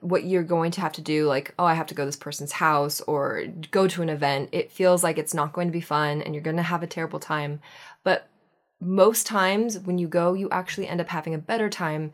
what you're going to have to do like, oh, I have to go to this person's house or go to an event. It feels like it's not going to be fun and you're going to have a terrible time. But most times when you go, you actually end up having a better time